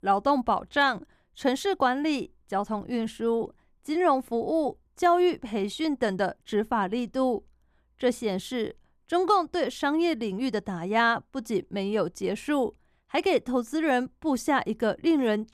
劳动保障、城市管理、交通运输、金融服务、教育培训等的执法力度。这显示。中共对商业领域的打压不仅没有结束，还给投资人布下一个令人